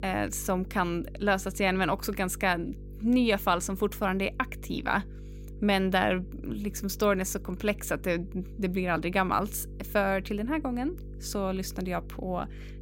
eh, som kan lösas igen men också ganska nya fall som fortfarande är aktiva. Men där liksom storyn är så komplex att det, det blir aldrig gammalt. För till den här gången så lyssnade jag på